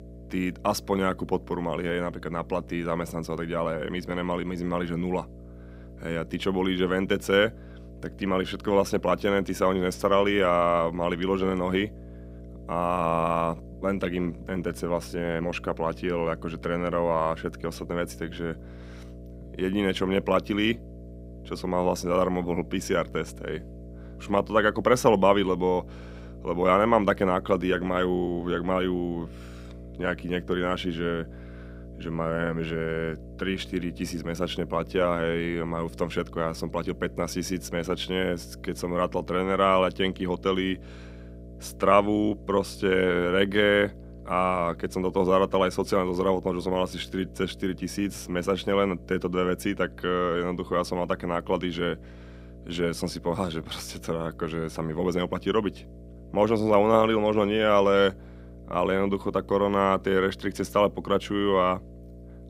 tí aspoň nejakú podporu mali, hej, napríklad na platy, zamestnancov a tak ďalej, my sme nemali, my sme mali, že nula. Hej, a tí, čo boli, že v NTC, tak tí mali všetko vlastne platené, tí sa o nich nestarali a mali vyložené nohy. A len tak im NTC vlastne Moška platil, akože trénerov a všetky ostatné veci, takže jediné, čo mne platili, čo som mal vlastne zadarmo, bol PCR test, hej. Už ma to tak ako presalo baviť, lebo, lebo ja nemám také náklady, jak majú, jak majú nejakí niektorí naši, že, že, majú, že 3-4 tisíc mesačne platia, hej, majú v tom všetko. Ja som platil 15 tisíc mesačne, keď som rátal trénera, letenky, hotely, stravu, proste, rege a keď som do toho zarátal aj sociálne dozoravotnosť, že som mal asi 44 tisíc mesačne len na tieto dve veci, tak jednoducho ja som mal také náklady, že, že som si povedal, že teda akože sa mi vôbec neoplatí robiť. Možno som sa unahlil, možno nie, ale, ale jednoducho tá korona, tie reštrikcie stále pokračujú a,